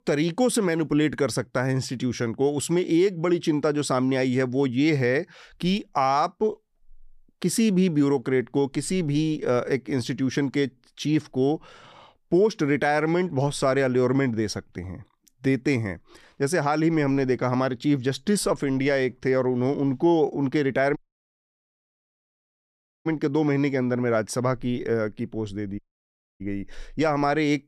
तरीकों से मैनिपुलेट कर सकता है इंस्टीट्यूशन को उसमें एक बड़ी चिंता जो सामने आई है वो ये है कि आप किसी भी ब्यूरोक्रेट को किसी भी एक इंस्टीट्यूशन के चीफ को पोस्ट रिटायरमेंट बहुत सारे अलोरमेंट दे सकते हैं देते हैं जैसे हाल ही में हमने देखा हमारे चीफ जस्टिस ऑफ इंडिया एक थे और उन्होंने उनको उनके रिटायरमेंट के दो महीने के अंदर में राज्यसभा की की पोस्ट दे दी गई या हमारे एक